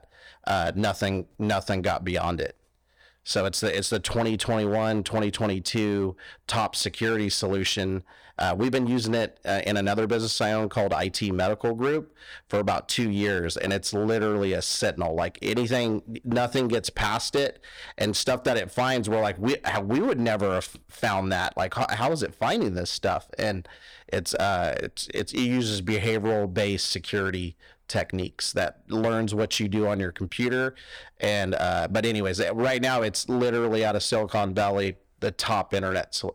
uh, nothing nothing got beyond it. So it's the it's the 2021 2022 top security solution. Uh, we've been using it uh, in another business I own called IT Medical Group for about two years, and it's literally a sentinel. Like anything, nothing gets past it, and stuff that it finds, we're like, we we would never have found that. Like, how, how is it finding this stuff? And it's uh it's, it's it uses behavioral based security. Techniques that learns what you do on your computer, and uh, but anyways, right now it's literally out of Silicon Valley, the top internet, uh,